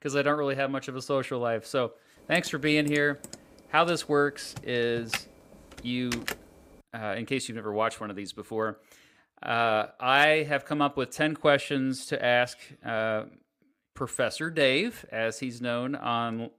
I don't really have much of a social life. So thanks for being here. How this works is you. Uh, in case you've never watched one of these before, uh, I have come up with ten questions to ask uh, Professor Dave, as he's known on